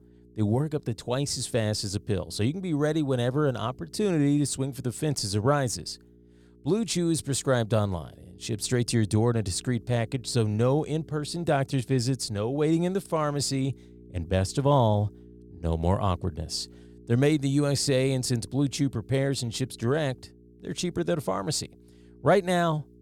they work up to twice as fast as a pill. So you can be ready whenever an opportunity to swing for the fences arises. Blue Chew is prescribed online and shipped straight to your door in a discreet package, so no in person doctor's visits, no waiting in the pharmacy, and best of all, no more awkwardness. They're made in the USA, and since Blue Chew prepares and ships direct, they're cheaper than a pharmacy. Right now,